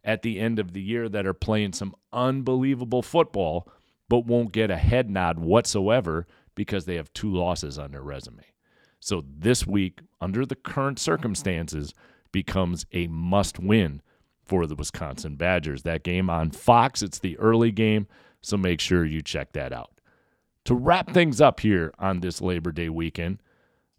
at the end of the year that are playing some unbelievable football, but won't get a head nod whatsoever because they have two losses on their resume. So, this week, under the current circumstances, becomes a must win. For the Wisconsin Badgers. That game on Fox, it's the early game, so make sure you check that out. To wrap things up here on this Labor Day weekend,